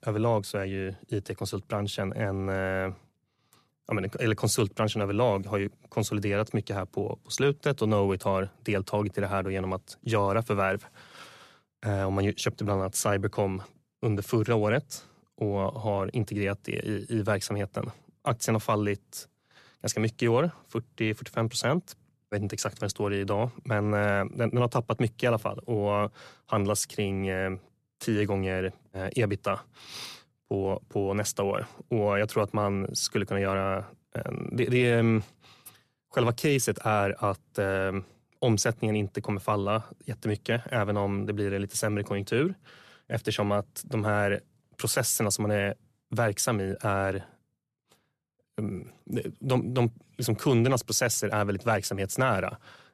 Överlag så är ju it-konsultbranschen en... Eller konsultbranschen överlag har ju konsoliderat mycket här på, på slutet och Nowit har deltagit i det här då genom att göra förvärv. Och man ju köpte bland annat Cybercom under förra året och har integrerat det i, i verksamheten. Aktien har fallit ganska mycket i år, 40-45 procent. Jag vet inte exakt vad den står i idag men den, den har tappat mycket i alla fall och handlas kring tio gånger ebitta på, på nästa år. Och Jag tror att man skulle kunna göra... En, det, det, själva caset är att eh, omsättningen inte kommer falla jättemycket, även om det blir en lite sämre konjunktur. Eftersom att de här processerna som man är verksam i är... De, de, liksom kundernas processer är väldigt verksamhetsnära.